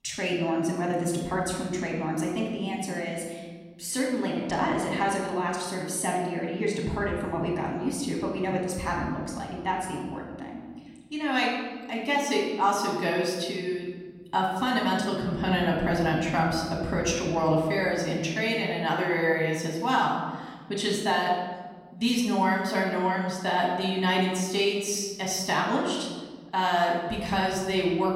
trade norms and whether this departs from trade norms, I think the answer is certainly it does. It has over the last sort of seventy or eighty years departed from what we've gotten used to. But we know what this pattern looks like, and that's the important thing. You know, I. I guess it also goes to a fundamental component of President Trump's approach to world affairs in trade and in other areas as well, which is that these norms are norms that the United States established uh, because they